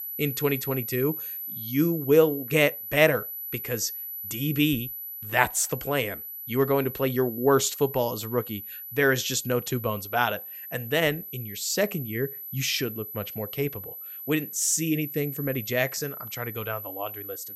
you will get better because DB, that's the plan. You are going to play your worst football as a rookie. There is just no two bones about it. And then in your second year, you should look much more capable. We didn't see anything from Eddie Jackson. I'm trying to go down the laundry list of